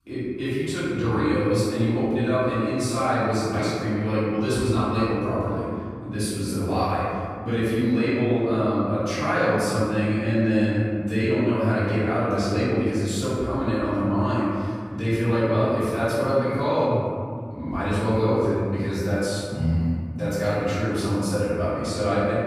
if you took Doritos and you opened it up and inside was ice cream, you're like, well, this was not labeled properly. This was a lie. But if you label um, a child something and then they don't know how to get out of this label because it's so permanent on their mind, they feel like, well, if that's what I've been called, might as well go with it because that's mm-hmm. that's got to be true. If someone said it about me, so I I,